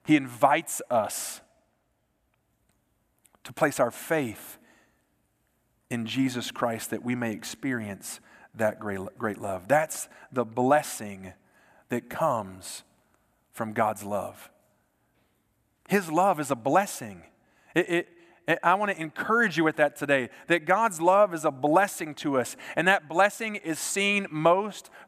he invites us to place our faith. In Jesus Christ, that we may experience that great, great love. That's the blessing that comes from God's love. His love is a blessing. It, it, it, I want to encourage you with that today that God's love is a blessing to us, and that blessing is seen most